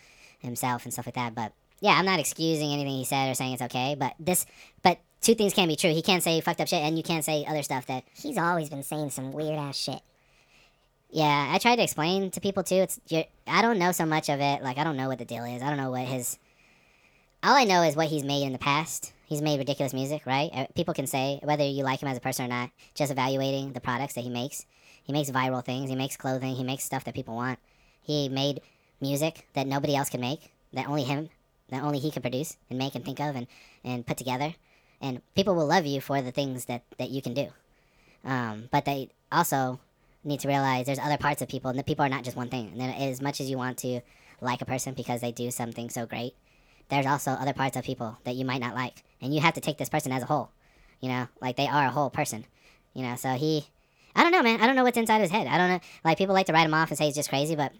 himself and stuff like that but yeah i'm not excusing anything he said or saying it's okay but this but two things can be true he can say fucked up shit and you can say other stuff that he's always been saying some weird ass shit yeah i tried to explain to people too it's you i don't know so much of it like i don't know what the deal is i don't know what his all I know is what he's made in the past. He's made ridiculous music, right? People can say whether you like him as a person or not. Just evaluating the products that he makes. He makes viral things, he makes clothing, he makes stuff that people want. He made music that nobody else could make, that only him, that only he could produce and make and think of and and put together. And people will love you for the things that that you can do. Um, but they also need to realize there's other parts of people and the people are not just one thing. And then as much as you want to like a person because they do something so great, there's also other parts of people that you might not like. And you have to take this person as a whole. You know, like they are a whole person. You know, so he I don't know, man. I don't know what's inside of his head. I don't know. Like people like to write him off and say he's just crazy, but